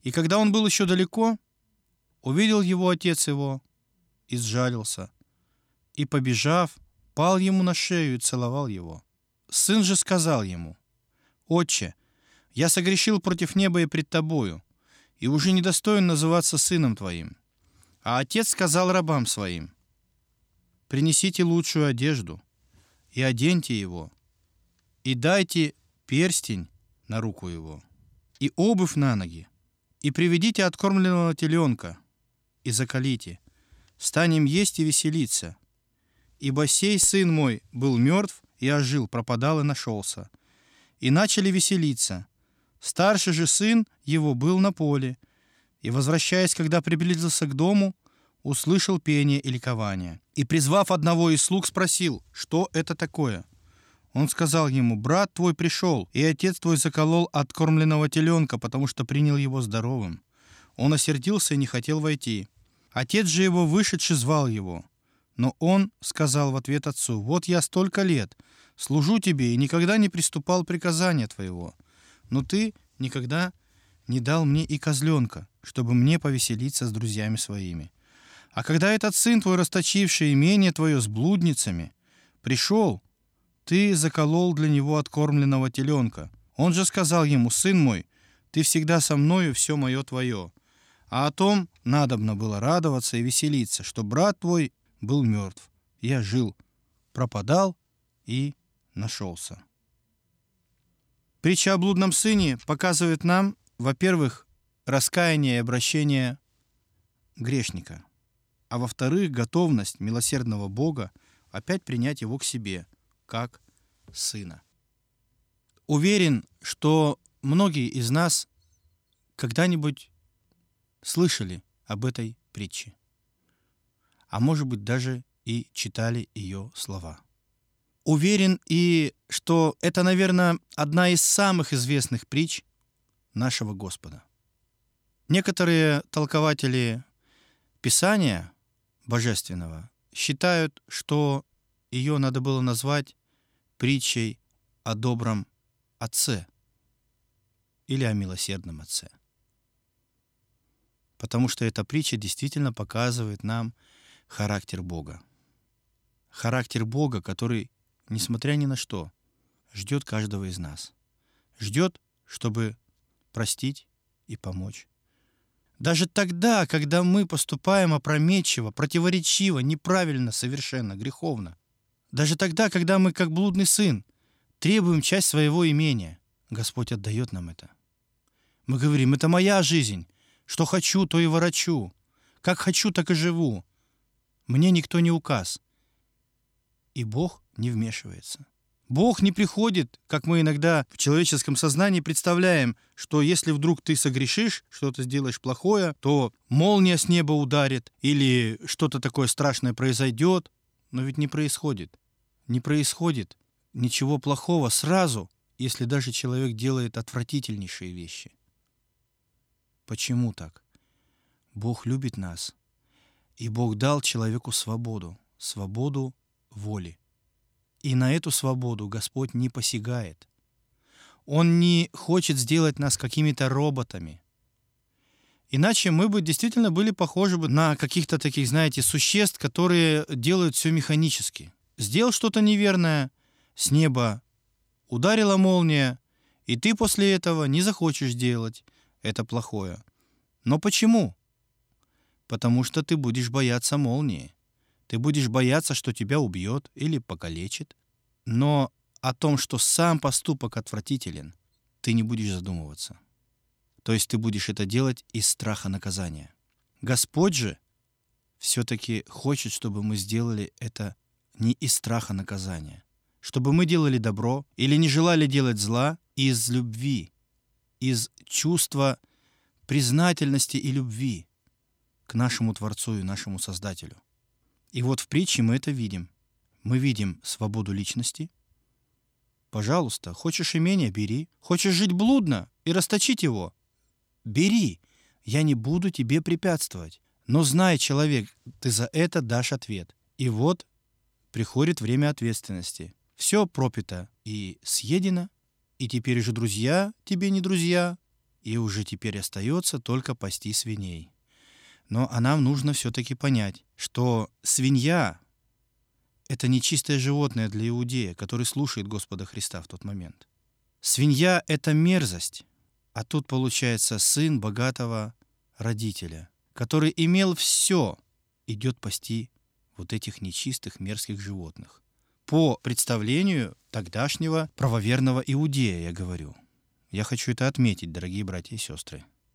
И когда он был еще далеко, увидел его отец его и сжалился. И, побежав, пал ему на шею и целовал его. Сын же сказал ему, «Отче, — «Я согрешил против неба и пред тобою, и уже не достоин называться сыном твоим». А отец сказал рабам своим, «Принесите лучшую одежду и оденьте его, и дайте перстень на руку его, и обувь на ноги, и приведите откормленного теленка, и закалите, станем есть и веселиться. Ибо сей сын мой был мертв и ожил, пропадал и нашелся, и начали веселиться». Старший же сын его был на поле. И, возвращаясь, когда приблизился к дому, услышал пение и ликование. И, призвав одного из слуг, спросил, что это такое. Он сказал ему, брат твой пришел, и отец твой заколол откормленного теленка, потому что принял его здоровым. Он осердился и не хотел войти. Отец же его вышедший звал его. Но он сказал в ответ отцу, вот я столько лет служу тебе и никогда не приступал приказания твоего но ты никогда не дал мне и козленка, чтобы мне повеселиться с друзьями своими. А когда этот сын твой, расточивший имение твое с блудницами, пришел, ты заколол для него откормленного теленка. Он же сказал ему, сын мой, ты всегда со мною, все мое твое. А о том надобно было радоваться и веселиться, что брат твой был мертв. Я жил, пропадал и нашелся. Притча о блудном сыне показывает нам, во-первых, раскаяние и обращение грешника, а во-вторых, готовность милосердного Бога опять принять его к себе, как сына. Уверен, что многие из нас когда-нибудь слышали об этой притче, а может быть даже и читали ее слова уверен и, что это, наверное, одна из самых известных притч нашего Господа. Некоторые толкователи Писания Божественного считают, что ее надо было назвать притчей о добром Отце или о милосердном Отце. Потому что эта притча действительно показывает нам характер Бога. Характер Бога, который несмотря ни на что, ждет каждого из нас. Ждет, чтобы простить и помочь. Даже тогда, когда мы поступаем опрометчиво, противоречиво, неправильно, совершенно, греховно. Даже тогда, когда мы, как блудный сын, требуем часть своего имения. Господь отдает нам это. Мы говорим, это моя жизнь. Что хочу, то и ворочу. Как хочу, так и живу. Мне никто не указ. И Бог не вмешивается. Бог не приходит, как мы иногда в человеческом сознании представляем, что если вдруг ты согрешишь, что-то сделаешь плохое, то молния с неба ударит, или что-то такое страшное произойдет, но ведь не происходит. Не происходит ничего плохого сразу, если даже человек делает отвратительнейшие вещи. Почему так? Бог любит нас, и Бог дал человеку свободу, свободу воли. И на эту свободу Господь не посягает. Он не хочет сделать нас какими-то роботами. Иначе мы бы действительно были похожи бы на каких-то таких, знаете, существ, которые делают все механически. Сделал что-то неверное, с неба ударила молния, и ты после этого не захочешь делать это плохое. Но почему? Потому что ты будешь бояться молнии. Ты будешь бояться, что тебя убьет или покалечит. Но о том, что сам поступок отвратителен, ты не будешь задумываться. То есть ты будешь это делать из страха наказания. Господь же все-таки хочет, чтобы мы сделали это не из страха наказания. Чтобы мы делали добро или не желали делать зла из любви, из чувства признательности и любви к нашему Творцу и нашему Создателю. И вот в притче мы это видим. Мы видим свободу личности. Пожалуйста, хочешь имения, бери. Хочешь жить блудно и расточить его — бери. Я не буду тебе препятствовать. Но знай, человек, ты за это дашь ответ. И вот приходит время ответственности. Все пропито и съедено. И теперь же друзья тебе не друзья. И уже теперь остается только пасти свиней. Но а нам нужно все-таки понять, что свинья это нечистое животное для иудея, который слушает Господа Христа в тот момент. Свинья это мерзость, а тут получается сын богатого родителя, который имел все идет пасти вот этих нечистых мерзких животных. По представлению тогдашнего правоверного иудея, я говорю, я хочу это отметить, дорогие братья и сестры.